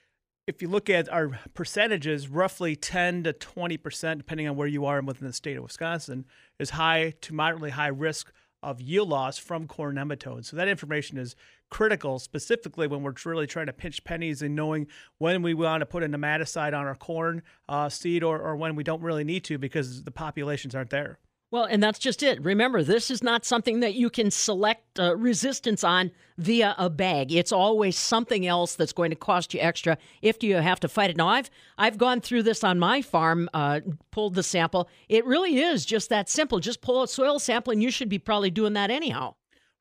if you look at our percentages, roughly ten to twenty percent, depending on where you are within the state of Wisconsin, is high to moderately high risk of yield loss from corn nematodes. So that information is critical, specifically when we're really trying to pinch pennies and knowing when we want to put a nematocide on our corn uh, seed or, or when we don't really need to because the populations aren't there. Well, and that's just it. Remember, this is not something that you can select uh, resistance on via a bag. It's always something else that's going to cost you extra if you have to fight it. Now, I've, I've gone through this on my farm, uh, pulled the sample. It really is just that simple. Just pull a soil sample, and you should be probably doing that anyhow.